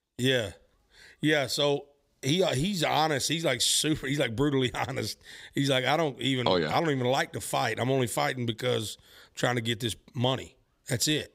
Yeah, yeah. So. He, he's honest. He's like super, he's like brutally honest. He's like I don't even oh, yeah. I don't even like to fight. I'm only fighting because I'm trying to get this money. That's it.